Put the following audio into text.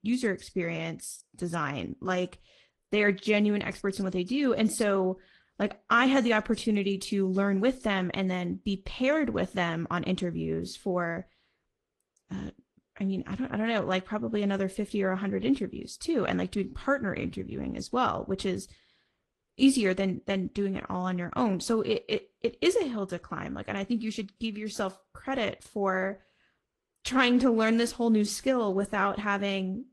user experience design. Like they are genuine experts in what they do. And so, like, I had the opportunity to learn with them and then be paired with them on interviews for, uh, i mean I don't, I don't know like probably another 50 or 100 interviews too and like doing partner interviewing as well which is easier than than doing it all on your own so it, it it is a hill to climb like and i think you should give yourself credit for trying to learn this whole new skill without having